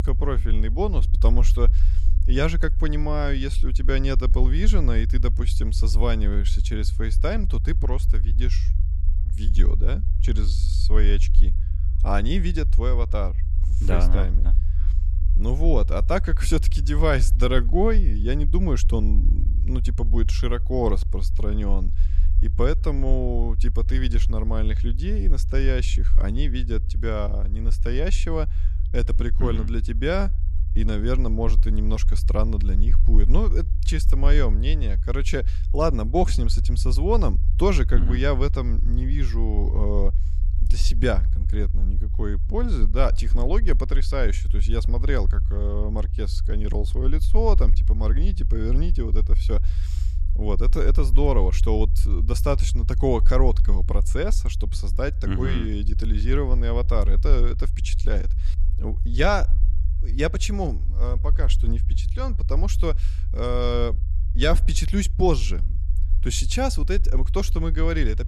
бонус, потому что я же как понимаю, если у тебя нет Apple Vision, и ты, допустим, созваниваешься через FaceTime, то ты просто видишь видео, да, через свои очки, а они видят твой аватар. В да, да. Ну вот, а так как все-таки девайс дорогой, я не думаю, что он, ну, типа, будет широко распространен. И поэтому, типа, ты видишь нормальных людей настоящих, они видят тебя не настоящего, это прикольно mm-hmm. для тебя, и, наверное, может и немножко странно для них будет. Ну, это чисто мое мнение. Короче, ладно, бог с ним, с этим созвоном, тоже как mm-hmm. бы я в этом не вижу... Э, для себя конкретно никакой пользы, да, технология потрясающая, то есть я смотрел, как э, Маркес сканировал свое лицо, там типа моргните, поверните, вот это все, вот это это здорово, что вот достаточно такого короткого процесса, чтобы создать такой uh-huh. детализированный аватар, это это впечатляет. Я я почему э, пока что не впечатлен, потому что э, я впечатлюсь позже. То есть сейчас вот это, то, что мы говорили, это